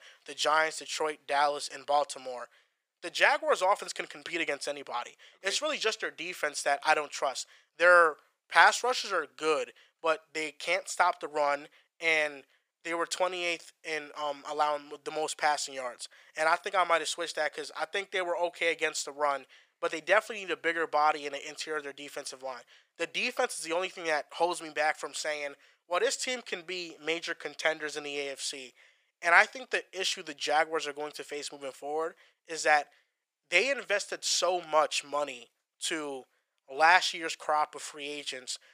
the Giants, Detroit, Dallas, and Baltimore. The Jaguars' offense can compete against anybody. Agreed. It's really just their defense that I don't trust. Their pass rushes are good, but they can't stop the run and. They were 28th in um, allowing the most passing yards. And I think I might have switched that because I think they were okay against the run, but they definitely need a bigger body in the interior of their defensive line. The defense is the only thing that holds me back from saying, well, this team can be major contenders in the AFC. And I think the issue the Jaguars are going to face moving forward is that they invested so much money to last year's crop of free agents